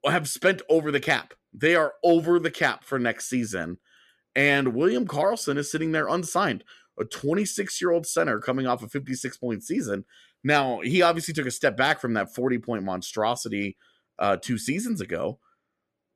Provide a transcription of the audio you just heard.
have spent over the cap. They are over the cap for next season, and William Carlson is sitting there unsigned, a twenty six year old center coming off a fifty six point season. Now he obviously took a step back from that forty point monstrosity uh, two seasons ago,